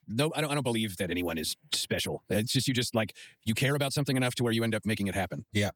no i don't i don't believe that anyone is special it's just you just like you care about something enough to where you end up making it happen yeah